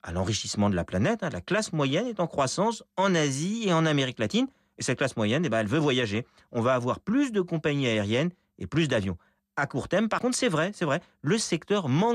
à l'enrichissement de la planète. La classe moyenne est en croissance en Asie et en Amérique latine. Et cette classe moyenne, elle veut voyager. On va avoir plus de compagnies aériennes et plus d'avions. À court terme. Par contre, c'est vrai, c'est vrai. Le secteur